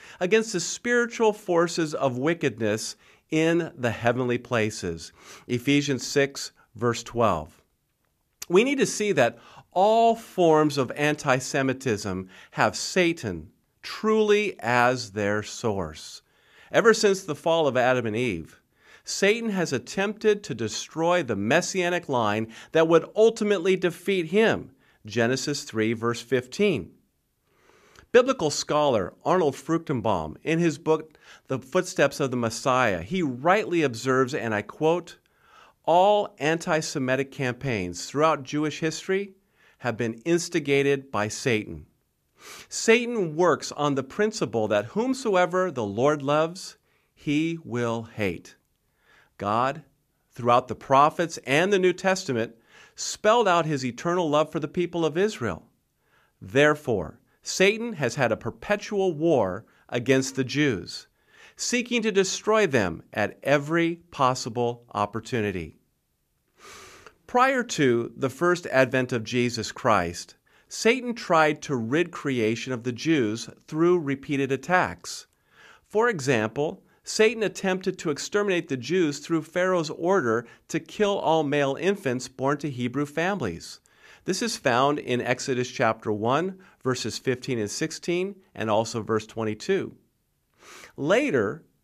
against the spiritual forces of wickedness in the heavenly places. Ephesians 6, verse 12. We need to see that all forms of anti Semitism have Satan truly as their source. Ever since the fall of Adam and Eve, Satan has attempted to destroy the messianic line that would ultimately defeat him. Genesis 3, verse 15. Biblical scholar Arnold Fruchtenbaum, in his book, The Footsteps of the Messiah, he rightly observes, and I quote, all anti Semitic campaigns throughout Jewish history have been instigated by Satan. Satan works on the principle that whomsoever the Lord loves, he will hate. God, throughout the prophets and the New Testament, spelled out his eternal love for the people of Israel. Therefore, Satan has had a perpetual war against the Jews seeking to destroy them at every possible opportunity prior to the first advent of jesus christ satan tried to rid creation of the jews through repeated attacks for example satan attempted to exterminate the jews through pharaoh's order to kill all male infants born to hebrew families this is found in exodus chapter 1 verses 15 and 16 and also verse 22 Later,